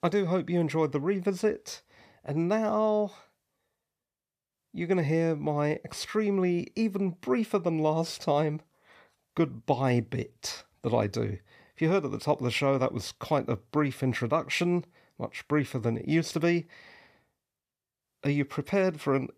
I do hope you enjoyed the revisit, and now you're going to hear my extremely, even briefer than last time, goodbye bit that I do. If you heard at the top of the show, that was quite a brief introduction. Much briefer than it used to be. Are you prepared for an